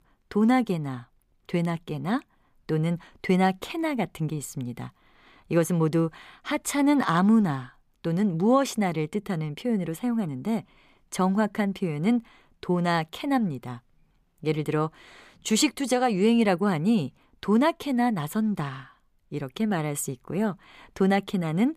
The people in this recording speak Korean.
도나개나. 되나깨나 또는 되나캐나 같은 게 있습니다. 이것은 모두 하차는 아무나 또는 무엇이나를 뜻하는 표현으로 사용하는데 정확한 표현은 도나캐나입니다. 예를 들어 주식 투자가 유행이라고 하니 도나캐나 나선다 이렇게 말할 수 있고요. 도나캐나는